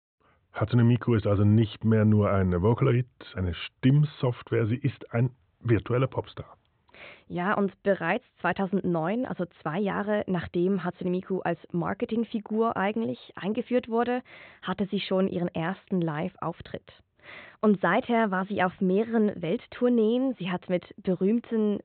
Hatsune Miku ist also nicht mehr nur eine Vocaloid, eine Stimmsoftware. Sie ist ein Virtuelle Popstar. Ja, und bereits 2009, also zwei Jahre nachdem Hatsune Miku als Marketingfigur eigentlich eingeführt wurde, hatte sie schon ihren ersten Live-Auftritt. Und seither war sie auf mehreren Welttourneen. Sie hat mit berühmten